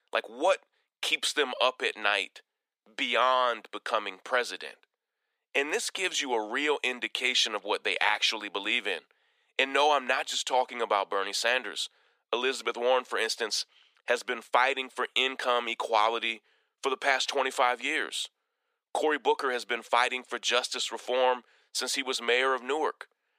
Like, what keeps them up at night beyond becoming president? And this gives you a real indication of what they actually believe in. And no, I'm not just talking about Bernie Sanders. Elizabeth Warren, for instance, has been fighting for income equality for the past 25 years. Cory Booker has been fighting for justice reform since he was mayor of Newark.